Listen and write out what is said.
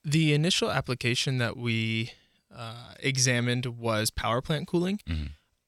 the initial application that we uh, examined was power plant cooling.